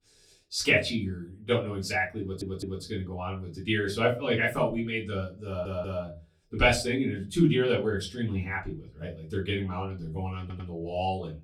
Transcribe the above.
sketchy or don't know exactly what's going to go on with the deer so i felt like i felt we made the the the best thing and there's two deer that we're extremely happy with right like they're getting mounted they're going on the wall and